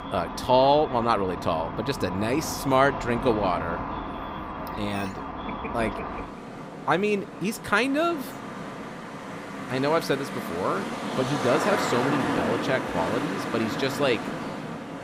a tall, well, not really tall, but just a nice, smart drink of water, and like, I mean, he's kind of. I know I've said this before, but he does have so many Belichick qualities. But he's just like